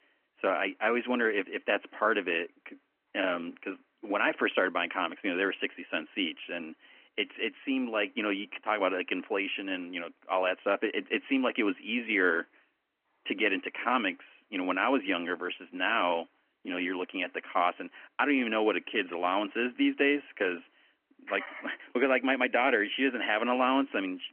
So I, I always wonder if if that's part of it because. Um, when I first started buying comics, you know, they were 60 cents each. And it's it seemed like, you know, you could talk about it, like inflation and, you know, all that stuff. It, it, it seemed like it was easier to get into comics, you know, when I was younger versus now, you know, you're looking at the cost. And I don't even know what a kid's allowance is these days. Cause like, look at like my, my daughter, she doesn't have an allowance. I mean,